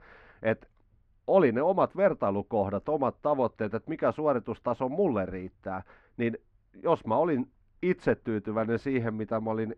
että oli ne omat vertailukohdat, omat tavoitteet, että mikä suoritustaso mulle riittää, niin jos mä olin itse siihen, mitä mä olin